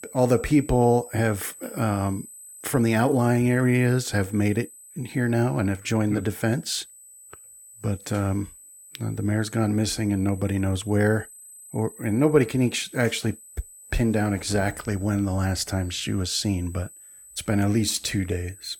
all the people have um, from the outlying areas have made it here now, and have joined the defense. But um, the mayor's gone missing, and nobody knows where, or and nobody can each actually pin down exactly when the last time she was seen. But it's been at least two days.